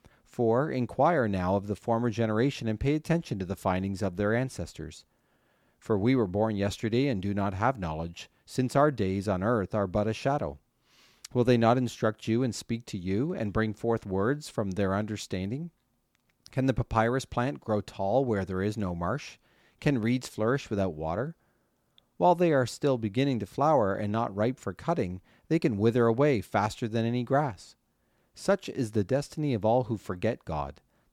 For, inquire now of the former generation and pay attention to the findings of their ancestors. For we were born yesterday and do not have knowledge, since our days on earth are but a shadow. Will they not instruct you and speak to you, and bring forth words from their understanding? Can the papyrus plant grow tall where there is no marsh? Can reeds flourish without water? While they are still beginning to flower and not ripe for cutting, they can wither away faster than any grass. Such is the destiny of all who forget God.